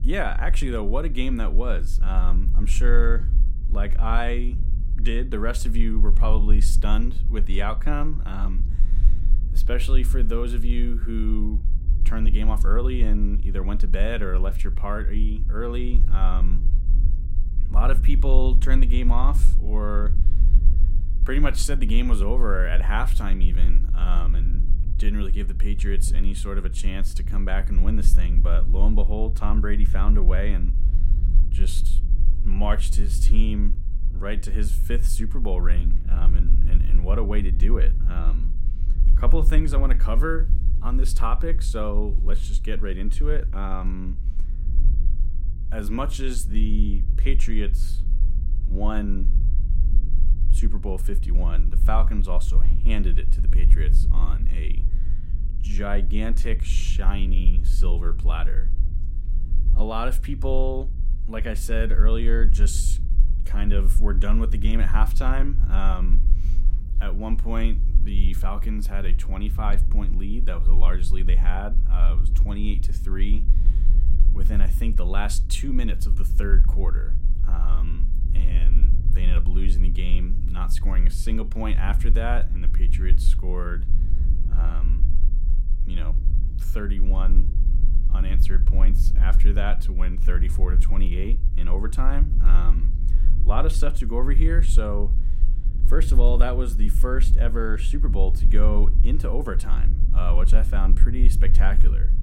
yeah, actually, though, what a game that was. Um, I'm sure, like I did, the rest of you were probably stunned with the outcome, um, especially for those of you who turned the game off early and either went to bed or left your party early. Um, a lot of people turned the game off or pretty much said the game was over at halftime, even, um, and didn't really give the Patriots any sort of a chance to come back and win this thing. But lo and behold, Tom Brady found a way and just marched his team right to his fifth Super Bowl ring. Um, and, and, and what a way to do it! Um, a couple of things I want to cover on this topic, so let's just get right into it. Um, as much as the patriots won super bowl 51 the falcons also handed it to the patriots on a gigantic shiny silver platter a lot of people like i said earlier just kind of were done with the game at halftime um, at one point the falcons had a 25 point lead that was the largest lead they had uh, it was 28 to 3 within i think the last two minutes of the third quarter um, and they ended up losing the game not scoring a single point after that and the patriots scored um, you know 31 unanswered points after that to win 34 to 28 in overtime a um, lot of stuff to go over here so first of all that was the first ever super bowl to go into overtime uh, which i found pretty spectacular